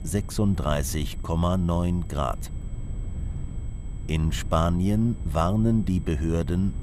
36,9 Grad. In Spanien warnen die Behörden